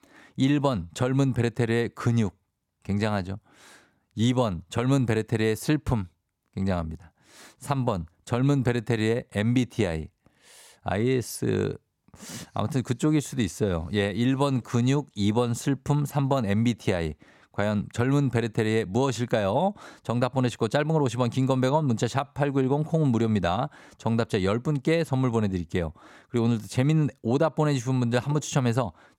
1번, 젊은 베르테르의 근육. 굉장하죠. 2번, 젊은 베르테르의 슬픔. 굉장합니다. 3번, 젊은 베르테르의 MBTI. IS, 아무튼 그쪽일 수도 있어요. 예, 1번 근육, 2번 슬픔, 3번 MBTI. 과연 젊은 베르테리의 무엇일까요? 정답 보내시고 짧은 걸 50원 긴건 100원 문자 샵8910 콩은 무료입니다. 정답자 10분께 선물 보내드릴게요. 그리고 오늘도 재밌는 오답 보내주신 분들 한번 추첨해서